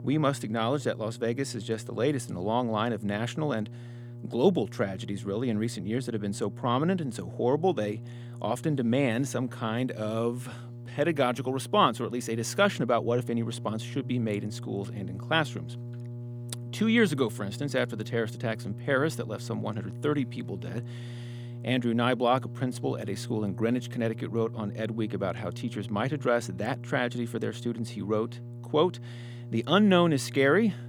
we must acknowledge that Las Vegas is just the latest in a long line of national and global tragedies, really, in recent years that have been so prominent and so horrible, they often demand some kind of. Pedagogical response, or at least a discussion about what, if any, response should be made in schools and in classrooms. Two years ago, for instance, after the terrorist attacks in Paris that left some 130 people dead, Andrew Nyblock, a principal at a school in Greenwich, Connecticut, wrote on Ed Week about how teachers might address that tragedy for their students. He wrote, "Quote: The unknown is scary.